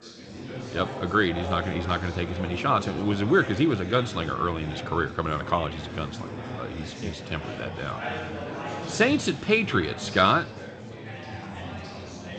Yep, agreed. He's not gonna he's not gonna take as many shots. And it was weird because he was a gunslinger early in his career. Coming out of college, he's a gunslinger, but he's, yeah. he's tempered that down. Saints at Patriots, Scott.